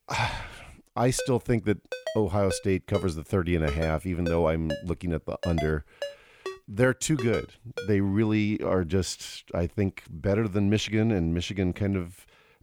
i still think that ohio state covers the 30 and a half even though i'm looking at the under they're too good they really are just i think better than michigan and michigan kind of